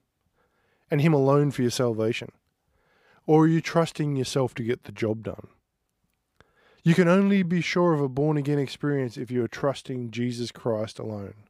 and him alone for your salvation or are you trusting yourself to get the job done you can only be sure of a born again experience if you're trusting Jesus Christ alone